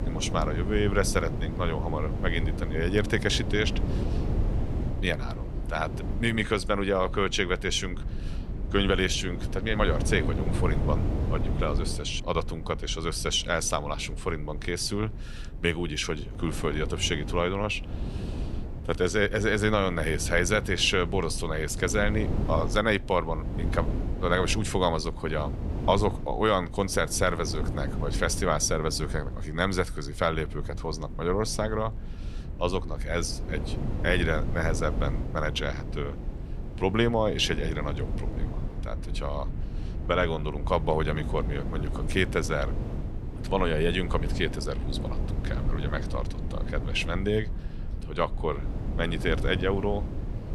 most már a jövő évre, szeretnénk nagyon hamar megindítani a jegyértékesítést. Milyen áron? Tehát mi miközben ugye a költségvetésünk, a könyvelésünk, tehát mi egy magyar cég vagyunk, forintban adjuk le az összes adatunkat, és az összes elszámolásunk forintban készül, még úgy is, hogy külföldi a többségi tulajdonos. Tehát ez, ez, ez egy nagyon nehéz helyzet, és borosztó nehéz kezelni. A zeneiparban inkább legalábbis úgy fogalmazok, hogy a azok olyan koncertszervezőknek, vagy fesztiválszervezőknek, akik nemzetközi fellépőket hoznak Magyarországra, azoknak ez egy egyre nehezebben menedzselhető probléma, és egy egyre nagyobb probléma. Tehát, hogyha belegondolunk abba, hogy amikor mi mondjuk a 2000, hát van olyan jegyünk, amit 2020-ban adtunk el, mert ugye megtartotta a kedves vendég, hogy akkor mennyit ért egy euró,